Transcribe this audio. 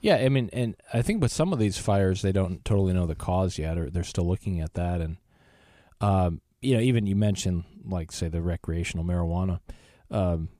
Yeah, I mean, and I think with some of these fires, they don't totally know the cause yet, or they're still looking at that. And, um, you know, even you mentioned, like, say, the recreational marijuana.